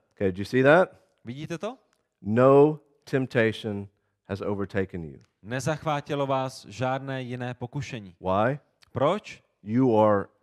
Okay, you see that? Vidíte to? No temptation has overtaken you. Nezachvátilo vás žádné jiné pokušení. Why? Proč? You are